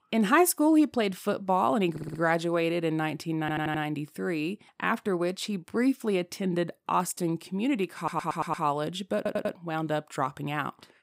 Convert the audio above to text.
In high school he played football and he graduated in 1993 after which he briefly attended Austin Community College but wound up dropping out.